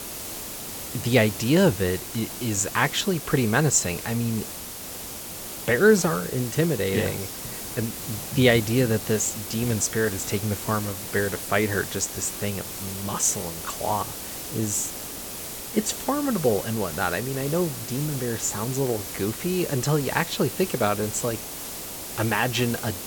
the idea of it is actually pretty menacing i mean bears are intimidating yes. And the idea that this demon spirit is taking the form of a bear to fight her, just this thing of muscle and claw is it's formidable and whatnot. I mean, I know demon bear sounds a little goofy until you actually think about it. It's like, imagine a